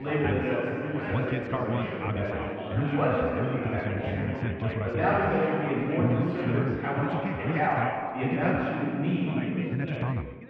And one kid's car won, obviously. And he was the older kid. And he looked at this younger kid and he said, just what I said at the beginning When you lose, you learn. And it's okay. Maybe next time you'll get better. And that just dawned on me.